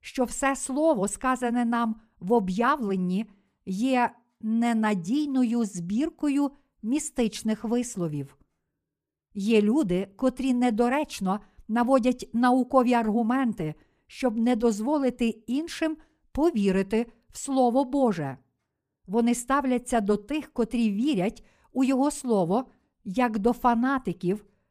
що все слово, сказане нам в об'явленні, є ненадійною збіркою містичних висловів. Є люди, котрі недоречно. Наводять наукові аргументи, щоб не дозволити іншим повірити в Слово Боже. Вони ставляться до тих, котрі вірять у Його Слово, як до фанатиків,